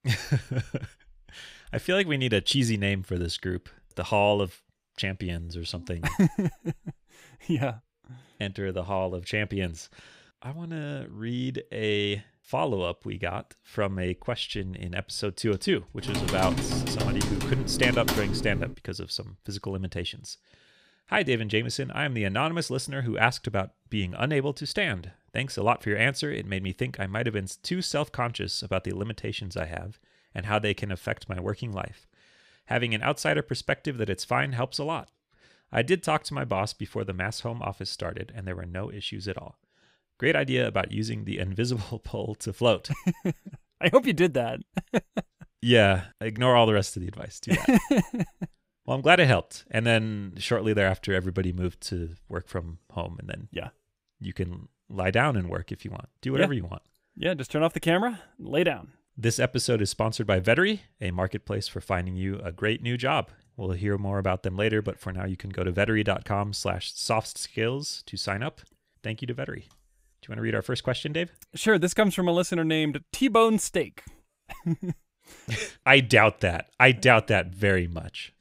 I feel like we need a cheesy name for this group the Hall of Champions or something. yeah. Enter the Hall of Champions. I want to read a follow up we got from a question in episode 202, which was about somebody who couldn't stand up during stand up because of some physical limitations. Hi, David Jameson. I am the anonymous listener who asked about being unable to stand. Thanks a lot for your answer. It made me think I might have been too self-conscious about the limitations I have and how they can affect my working life. Having an outsider perspective that it's fine helps a lot. I did talk to my boss before the mass home office started, and there were no issues at all. Great idea about using the invisible pole to float. I hope you did that. yeah, ignore all the rest of the advice too. well, I'm glad it helped. And then shortly thereafter, everybody moved to work from home, and then yeah, you can lie down and work if you want do whatever yeah. you want yeah just turn off the camera and lay down this episode is sponsored by Vettery a marketplace for finding you a great new job we'll hear more about them later but for now you can go to vettery.com slash soft skills to sign up thank you to Vettery do you want to read our first question Dave sure this comes from a listener named t-bone steak I doubt that I doubt that very much